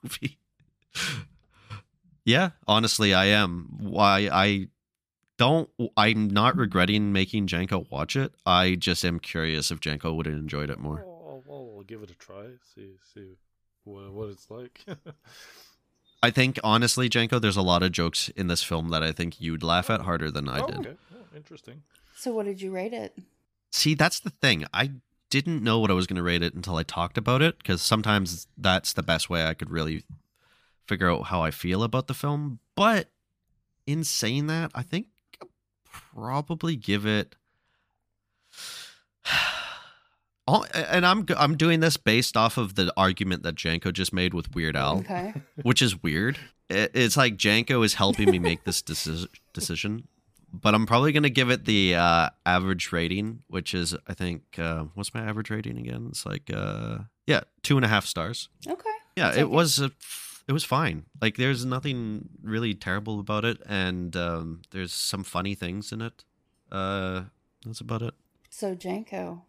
yeah, honestly, I am. Why I. Don't I'm not regretting making Jenko watch it. I just am curious if Jenko would have enjoyed it more. we'll give it a try. See, see, what it's like. I think, honestly, Jenko, there's a lot of jokes in this film that I think you'd laugh oh, at harder than I oh, did. Okay, oh, interesting. So, what did you rate it? See, that's the thing. I didn't know what I was going to rate it until I talked about it because sometimes that's the best way I could really figure out how I feel about the film. But in saying that, I think probably give it and i'm i'm doing this based off of the argument that janko just made with weird al okay. which is weird it's like janko is helping me make this decision decision but i'm probably gonna give it the uh average rating which is i think uh what's my average rating again it's like uh yeah two and a half stars okay yeah okay. it was a it was fine. Like, there's nothing really terrible about it, and um, there's some funny things in it. Uh, that's about it. So, Janko.